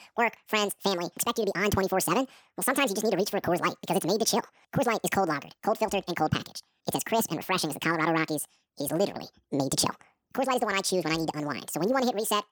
Work, friends, family expect you to be on 24 7. Well, sometimes you just need to reach for a Coors Light because it's made to chill. Coors Light is cold lagered, cold filtered, and cold packaged. It's as crisp and refreshing as the Colorado Rockies. It is literally made to chill. Coors Light is the one I choose when I need to unwind. So, when you want to hit reset,